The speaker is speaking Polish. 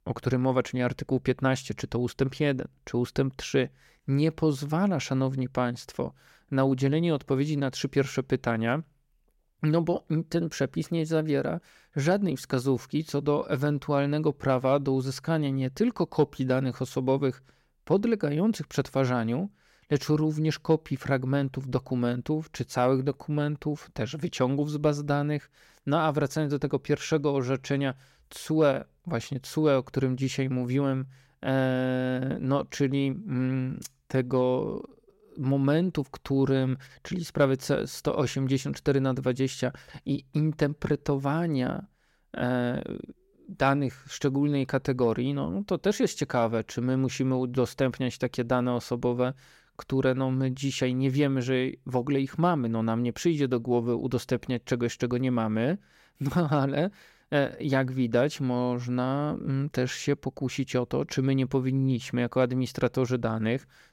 o którym mowa, czy nie artykuł 15, czy to ustęp 1, czy ustęp 3, nie pozwala, szanowni państwo, na udzielenie odpowiedzi na trzy pierwsze pytania, no bo ten przepis nie zawiera żadnej wskazówki co do ewentualnego prawa do uzyskania nie tylko kopii danych osobowych podlegających przetwarzaniu, lecz również kopii fragmentów dokumentów, czy całych dokumentów, też wyciągów z baz danych, no a wracając do tego pierwszego orzeczenia, CUE, właśnie CUE, o którym dzisiaj mówiłem, no, czyli tego momentu, w którym, czyli sprawy C184 na 20 i interpretowania danych szczególnej kategorii, no, to też jest ciekawe, czy my musimy udostępniać takie dane osobowe, które, no, my dzisiaj nie wiemy, że w ogóle ich mamy, no, nam nie przyjdzie do głowy udostępniać czegoś, czego nie mamy, no, ale jak widać, można też się pokusić o to, czy my nie powinniśmy, jako administratorzy danych,